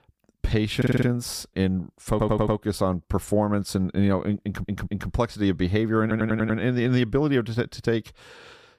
patience and focus on performance and, and you know in, in complexity of behavior and in the, the ability of to, t- to take